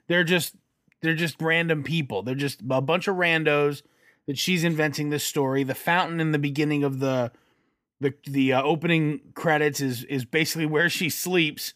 they're just they're just random people. They're just a bunch of randos that she's inventing this story. The fountain in the beginning of the the the uh, opening credits is is basically where she sleeps.